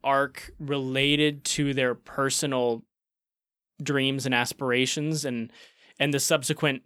arc related to their personal dreams and aspirations and and the subsequent